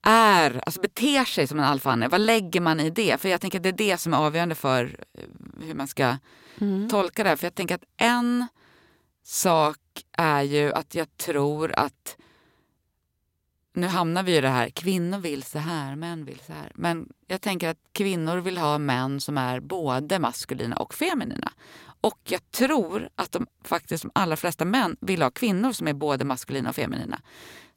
är, alltså beter sig som en alfahanne? Vad lägger man i det? För jag tänker att det är det som är avgörande för hur man ska mm. tolka det här. För jag tänker att en sak är ju att jag tror att nu hamnar vi i det här, kvinnor vill så här, män vill så här. Men jag tänker att kvinnor vill ha män som är både maskulina och feminina. Och jag tror att de faktiskt, som alla flesta män vill ha kvinnor som är både maskulina och feminina.